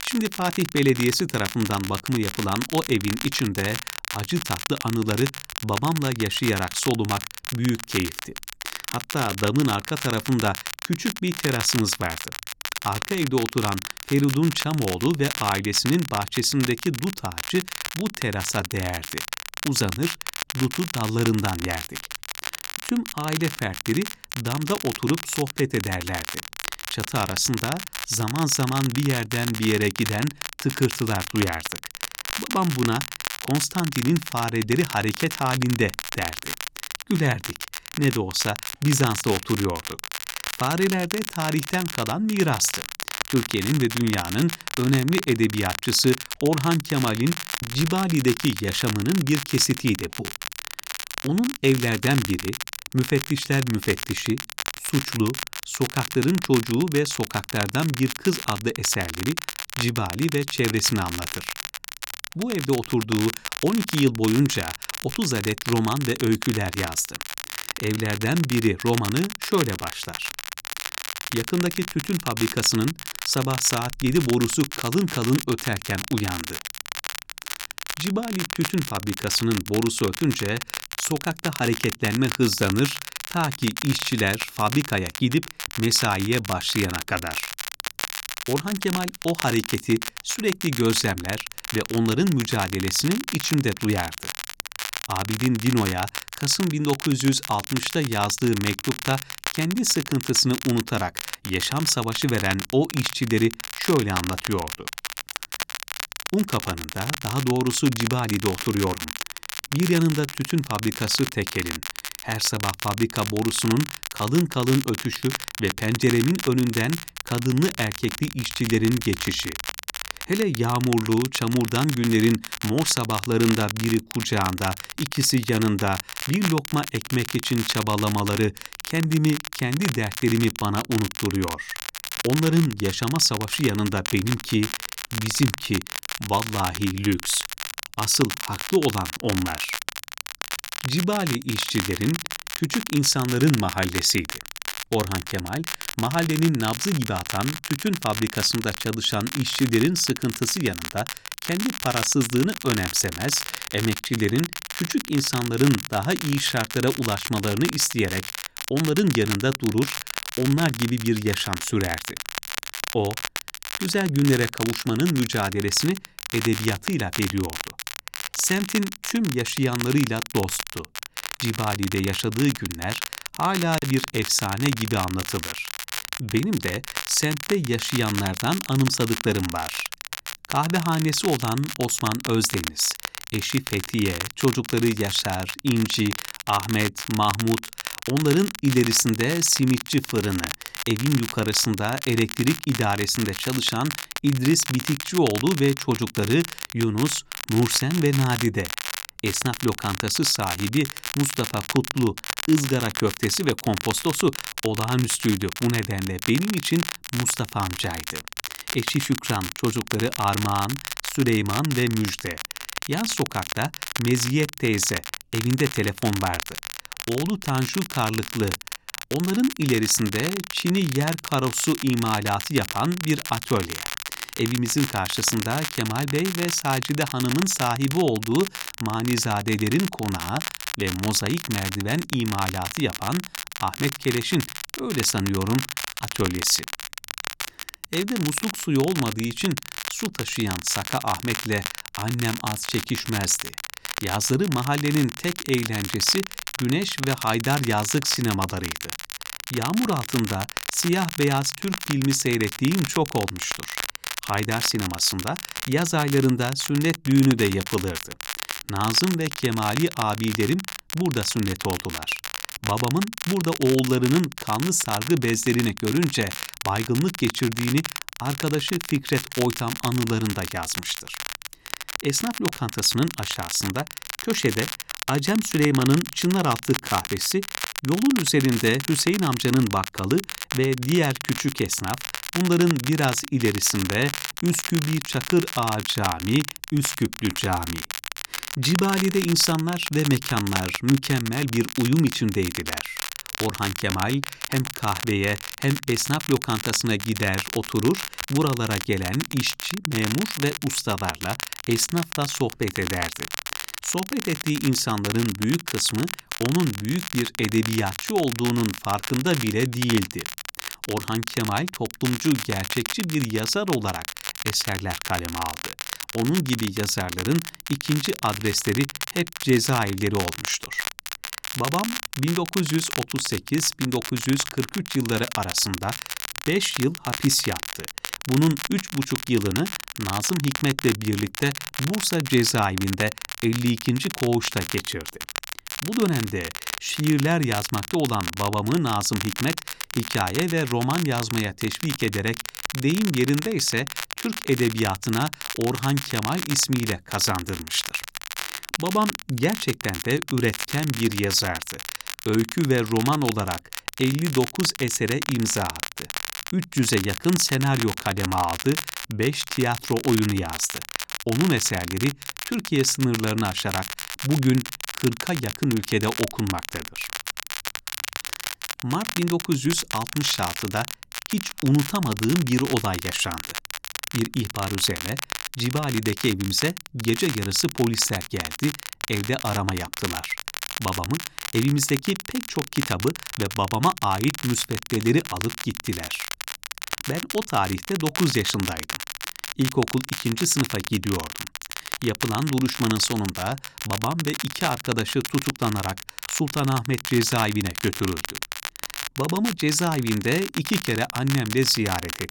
şimdi Fatih Belediyesi tarafından bakımı yapılan o evin içinde acı tatlı anıları babamla yaşayarak solumak büyük keyifti. Hatta damın arka tarafında küçük bir terasımız vardı. Arka evde oturan Feridun Çamoğlu ve ailesinin bahçesindeki dut ağacı bu terasa değerdi. Uzanır, dutu dallarından yerdik. Tüm aile fertleri damda oturup sohbet ederlerdi çatı arasında zaman zaman bir yerden bir yere giden tıkırtılar duyardık. Babam buna Konstantin'in fareleri hareket halinde derdi. Gülerdik, ne de olsa Bizans'ta oturuyorduk. Farelerde tarihten kalan mirastı. Türkiye'nin ve dünyanın önemli edebiyatçısı Orhan Kemal'in Cibali'deki yaşamının bir kesitiydi bu. Onun evlerden biri, müfettişler müfettişi, suçlu, Sokakların çocuğu ve sokaklardan bir kız adlı eserleri Cibali ve çevresini anlatır. Bu evde oturduğu 12 yıl boyunca 30 adet roman ve öyküler yazdı. Evlerden biri romanı şöyle başlar. Yakındaki tütün fabrikasının sabah saat 7 borusu kalın kalın öterken uyandı. Cibali Tütün Fabrikası'nın borusu ötünce sokakta hareketlenme hızlanır ta ki işçiler fabrikaya gidip mesaiye başlayana kadar. Orhan Kemal o hareketi sürekli gözlemler ve onların mücadelesini içinde duyardı. Abidin Dino'ya Kasım 1960'ta yazdığı mektupta kendi sıkıntısını unutarak yaşam savaşı veren o işçileri şöyle anlatıyordu: Un kapanında, daha doğrusu Cibalide oturuyorum. Bir yanında tütün fabrikası tekelin. Her sabah fabrika borusunun kalın kalın ötüşü ve penceremin önünden kadınlı erkekli işçilerin geçişi. Hele yağmurlu, çamurdan günlerin mor sabahlarında biri kucağında ikisi yanında bir lokma ekmek için çabalamaları kendimi, kendi dertlerimi bana unutturuyor. Onların yaşama savaşı yanında benimki, bizimki Vallahi lüks. Asıl haklı olan onlar. Cibali işçilerin, küçük insanların mahallesiydi. Orhan Kemal, mahallenin nabzı gibi atan tütün fabrikasında çalışan işçilerin sıkıntısı yanında kendi parasızlığını önemsemez, emekçilerin, küçük insanların daha iyi şartlara ulaşmalarını isteyerek onların yanında durur, onlar gibi bir yaşam sürerdi. O Güzel günlere kavuşmanın mücadelesini edebiyatıyla veriyordu. Semtin tüm yaşayanlarıyla dosttu. Cibali'de yaşadığı günler hala bir efsane gibi anlatılır. Benim de semtte yaşayanlardan anımsadıklarım var. Kahvehanesi olan Osman Özdeniz, eşi Fethiye, çocukları Yaşar, İnci, Ahmet, Mahmut, onların ilerisinde simitçi fırını, evin yukarısında elektrik idaresinde çalışan İdris Bitikçioğlu ve çocukları Yunus, Nursen ve Nadide, esnaf lokantası sahibi Mustafa Kutlu, ızgara köftesi ve kompostosu olağanüstüydü. Bu nedenle benim için Mustafa amcaydı eşi Şükran, çocukları Armağan, Süleyman ve Müjde. Yan sokakta Meziyet teyze, evinde telefon vardı. Oğlu Tanju Karlıklı, onların ilerisinde Çin'i yer karosu imalatı yapan bir atölye. Evimizin karşısında Kemal Bey ve Sacide Hanım'ın sahibi olduğu manizadelerin konağı ve mozaik merdiven imalatı yapan Ahmet Keleş'in öyle sanıyorum atölyesi. Evde musluk suyu olmadığı için su taşıyan Saka Ahmet'le annem az çekişmezdi. Yazları mahallenin tek eğlencesi Güneş ve Haydar yazlık sinemalarıydı. Yağmur altında siyah beyaz Türk filmi seyrettiğim çok olmuştur. Haydar sinemasında yaz aylarında sünnet düğünü de yapılırdı. Nazım ve Kemali abilerim burada sünnet oldular.'' Babamın burada oğullarının kanlı sargı bezlerini görünce baygınlık geçirdiğini arkadaşı Fikret Oytam anılarında yazmıştır. Esnaf lokantasının aşağısında köşede Acem Süleyman'ın Çınaraltı kahvesi, yolun üzerinde Hüseyin amcanın bakkalı ve diğer küçük esnaf bunların biraz ilerisinde Üskübir Çakır ağa cami, Üsküplü Camii. Cibali'de insanlar ve mekanlar mükemmel bir uyum içindeydiler. Orhan Kemal hem kahveye hem esnaf lokantasına gider, oturur, buralara gelen işçi, memur ve ustalarla esnafta sohbet ederdi. Sohbet ettiği insanların büyük kısmı onun büyük bir edebiyatçı olduğunun farkında bile değildi. Orhan Kemal toplumcu gerçekçi bir yazar olarak eserler kaleme aldı onun gibi yazarların ikinci adresleri hep cezaevleri olmuştur babam 1938 1943 yılları arasında 5 yıl hapis yattı bunun 3,5 yılını Nazım Hikmetle birlikte Bursa cezaevinde 52. koğuşta geçirdi bu dönemde şiirler yazmakta olan babamı Nazım Hikmet, hikaye ve roman yazmaya teşvik ederek, deyim yerinde ise Türk edebiyatına Orhan Kemal ismiyle kazandırmıştır. Babam gerçekten de üretken bir yazardı. Öykü ve roman olarak 59 esere imza attı. 300'e yakın senaryo kaleme aldı, 5 tiyatro oyunu yazdı. Onun eserleri Türkiye sınırlarını aşarak bugün 40'a yakın ülkede okunmaktadır. Mart 1966'da hiç unutamadığım bir olay yaşandı. Bir ihbar üzerine Cibali'deki evimize gece yarısı polisler geldi, evde arama yaptılar. Babamı evimizdeki pek çok kitabı ve babama ait müsveddeleri alıp gittiler. Ben o tarihte 9 yaşındaydım. İlkokul 2. sınıfa gidiyordum. Yapılan duruşmanın sonunda babam ve iki arkadaşı tutuklanarak Sultanahmet cezaevine götürüldü. Babamı cezaevinde iki kere annemle ziyaret